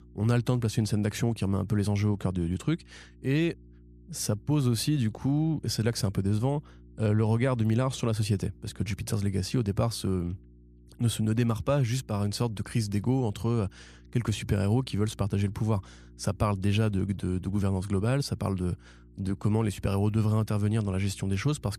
on a le temps de placer une scène d'action qui remet un peu les enjeux au cœur de, du truc, et ça pose aussi du coup, et c'est là que c'est un peu décevant. Euh, le regard de Millard sur la société. Parce que Jupiter's Legacy, au départ, se... ne se ne démarre pas juste par une sorte de crise d'ego entre quelques super-héros qui veulent se partager le pouvoir. Ça parle déjà de, de, de gouvernance globale, ça parle de, de comment les super-héros devraient intervenir dans la gestion des choses,